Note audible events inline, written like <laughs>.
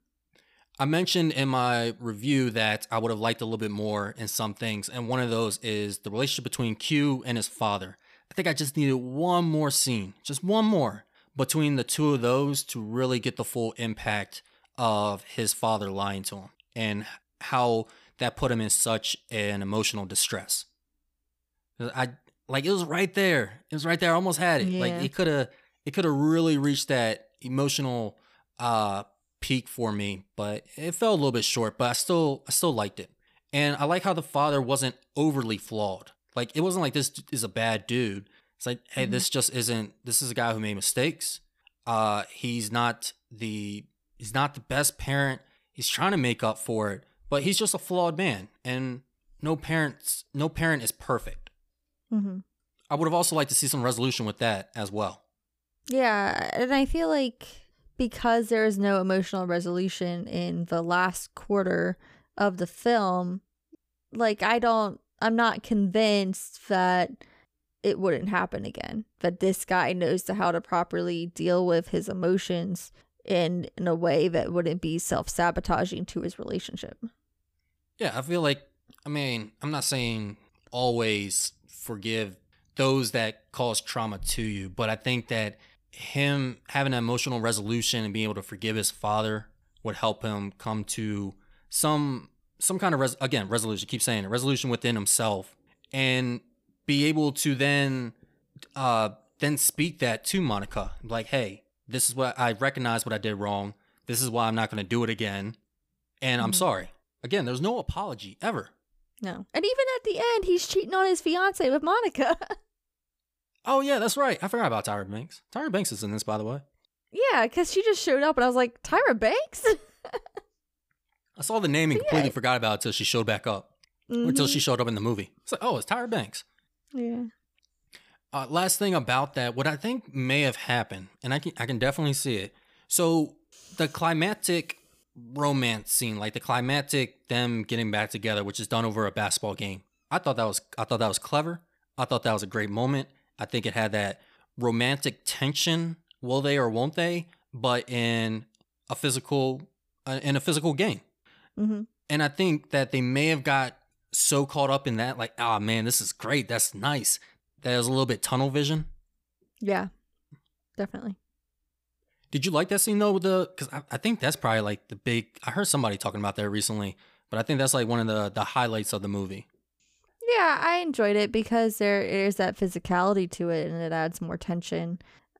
I mentioned in my review that I would have liked a little bit more in some things, and one of those is the relationship between Q and his father. I think I just needed one more scene, just one more, between the two of those to really get the full impact of his father lying to him and how that put him in such an emotional distress. I like it was right there. It was right there. I almost had it. Yeah. Like he could have it could have really reached that emotional uh peak for me but it fell a little bit short but i still i still liked it and i like how the father wasn't overly flawed like it wasn't like this is a bad dude it's like mm-hmm. hey this just isn't this is a guy who made mistakes uh he's not the he's not the best parent he's trying to make up for it but he's just a flawed man and no parents no parent is perfect mm-hmm. i would have also liked to see some resolution with that as well yeah and i feel like because there is no emotional resolution in the last quarter of the film, like I don't, I'm not convinced that it wouldn't happen again. That this guy knows how to properly deal with his emotions in in a way that wouldn't be self sabotaging to his relationship. Yeah, I feel like, I mean, I'm not saying always forgive those that cause trauma to you, but I think that him having an emotional resolution and being able to forgive his father would help him come to some some kind of res- again resolution keep saying a resolution within himself and be able to then uh then speak that to Monica like hey this is what I I recognize what I did wrong this is why I'm not going to do it again and mm-hmm. I'm sorry again there's no apology ever no and even at the end he's cheating on his fiance with Monica <laughs> Oh yeah, that's right. I forgot about Tyra Banks. Tyra Banks is in this, by the way. Yeah, because she just showed up, and I was like, Tyra Banks. <laughs> I saw the name and completely yeah. forgot about it until she showed back up, until mm-hmm. she showed up in the movie. It's so, like, oh, it's Tyra Banks. Yeah. Uh, last thing about that, what I think may have happened, and I can I can definitely see it. So the climactic romance scene, like the climactic them getting back together, which is done over a basketball game. I thought that was I thought that was clever. I thought that was a great moment. I think it had that romantic tension, will they or won't they? But in a physical, in a physical game. Mm-hmm. And I think that they may have got so caught up in that, like, oh, man, this is great. That's nice. was that a little bit tunnel vision. Yeah, definitely. Did you like that scene though? With the because I, I think that's probably like the big. I heard somebody talking about that recently, but I think that's like one of the the highlights of the movie. Yeah, I enjoyed it because there is that physicality to it, and it adds more tension.